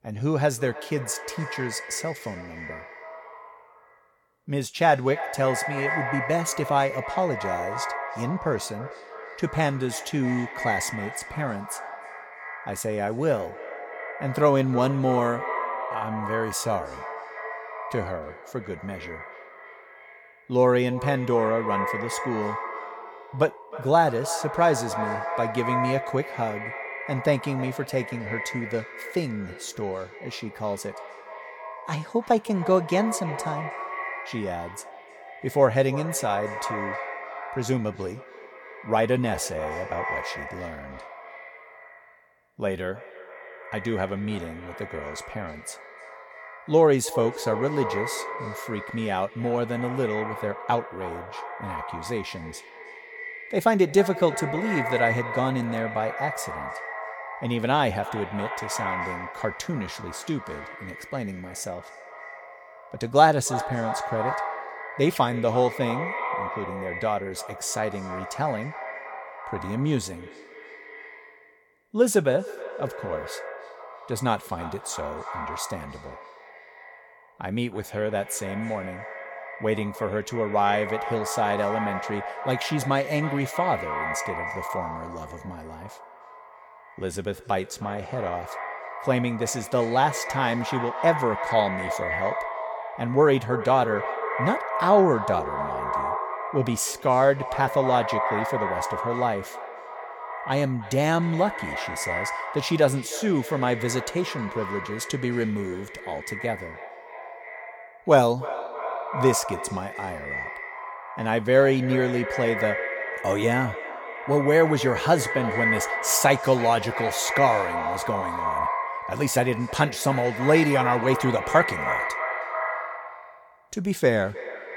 and who has their kids' teacher's cell phone number? Miss Chadwick tells me it would be best if I apologized, in person, to Panda's two classmates' parents. I say I will, and throw in one more, I'm very sorry, to her for good measure. Lori and Pandora run for the school, but Gladys surprises me by giving me a quick hug and thanking me for taking her to the Thing store, as she calls it. I hope I can go again sometime. She adds, before heading inside to, presumably, write an essay about what she'd learned. Later, I do have a meeting with the girl's parents. Lori's folks are religious and freak me out more than a little with their outrage and accusations. They find it difficult to believe that I had gone in there by accident, and even I have to admit to sounding cartoonishly stupid in explaining myself. But to Gladys's parents' credit, they find the whole thing, including their daughter's exciting retelling, pretty amusing. Elizabeth, of course, does not find it so understandable. I meet with her that same morning, waiting for her to arrive at Hillside Elementary like she's my angry father instead of the former love of my life. Elizabeth bites my head off, claiming this is the last time she will ever call me for help. And worried her daughter, not our daughter, mind you, will be scarred pathologically for the rest of her life. I am damn lucky, she says, that she doesn't sue for my visitation privileges to be removed altogether. Well, this gets my ire up, and I very nearly play the oh, yeah? Well, where was your husband when this psychological scarring was going on? At least I didn't punch some old lady on our way through the parking lot. To be fair,